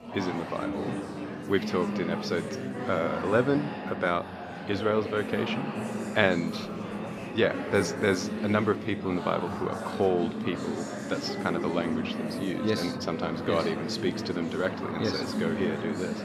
is in the Bible. We've talked in episode uh, eleven about Israel's vocation, and yeah, there's there's a number of people in the Bible who are called people. That's kind of the language that's used, yes. and sometimes God yes. even speaks to them directly and yes. says, "Go here, do this."